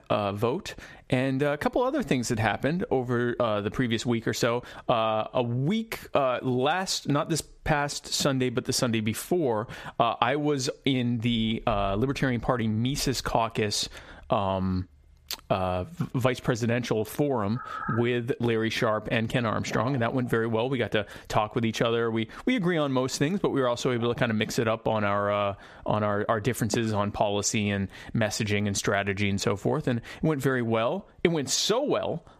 uh, vote. And uh, a couple other things that happened over uh, the previous week or so. Uh, a week uh, last, not this past Sunday, but the Sunday before, uh, I was in the uh, Libertarian Party Mises Caucus. Um, uh, vice presidential forum with Larry Sharp and Ken Armstrong. And that went very well. We got to talk with each other. We, we agree on most things, but we were also able to kind of mix it up on our uh, on our, our differences on policy and messaging and strategy and so forth. And it went very well. It went so well